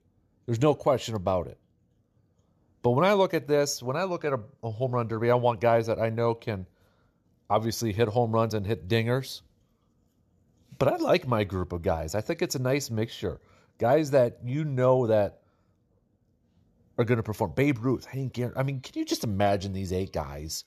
There's no question about it. But when I look at this, when I look at a, a home run derby, I want guys that I know can obviously hit home runs and hit dingers. But I like my group of guys. I think it's a nice mixture—guys that you know that are going to perform. Babe Ruth, Hank Aaron. I mean, can you just imagine these eight guys?